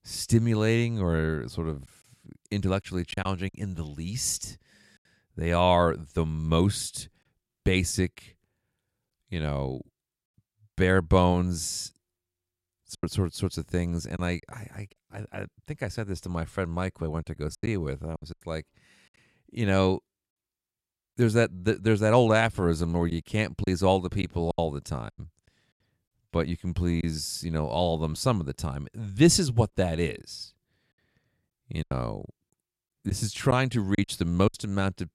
stimulating or sort of intellectually challenging in the least. They are the most basic, you know, bare bones sort sort sorts of things. And I, I, I, I think I said this to my friend Mike. Who I went to go see you with, and I was just like you know there's that there's that old aphorism where you can't please all the people all the time but you can please you know all of them some of the time this is what that is you know this is trying to reach the most amount of